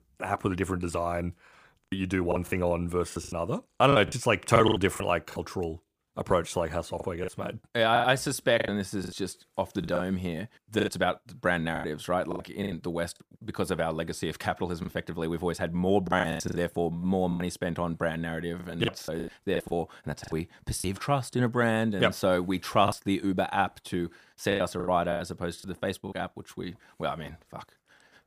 app with a different design that you do one thing on versus another. I don't know. It's just like total different, like cultural. Approach like how software gets made. I suspect, and this is just off the dome here, that it's about brand narratives, right? Like in the West, because of our legacy of capitalism, effectively, we've always had more brands, and therefore more money spent on brand narrative, and yep. so therefore, and that's how we perceive trust in a brand, and yep. so we trust the Uber app to send us a rider as opposed to the Facebook app, which we, well, I mean, fuck,